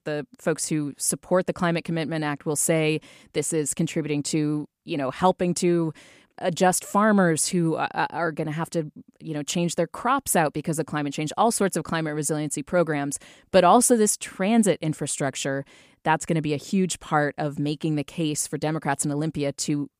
the folks who support the Climate Commitment Act will say. This is contributing to, you know, helping to. Adjust farmers who are going to have to, you know, change their crops out because of climate change. All sorts of climate resiliency programs, but also this transit infrastructure. That's going to be a huge part of making the case for Democrats in Olympia to